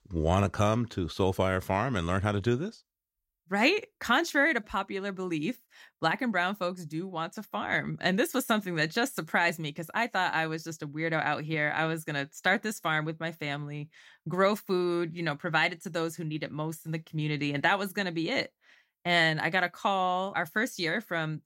wanna to come to Soulfire Farm and learn how to do this? Right. Contrary to popular belief, black and brown folks do want to farm. And this was something that just surprised me because I thought I was just a weirdo out here. I was gonna start this farm with my family, grow food, you know, provide it to those who need it most in the community. And that was gonna be it. And I got a call our first year from